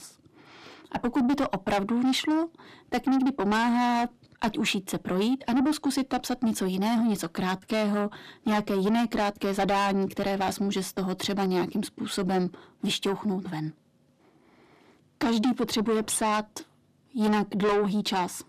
A pokud by to opravdu nešlo, tak někdy pomáhá, ať už jít se projít, anebo zkusit napsat něco jiného, něco krátkého, nějaké jiné krátké zadání, které vás může z toho třeba nějakým způsobem vyšťouchnout ven. Každý potřebuje psát jinak dlouhý čas.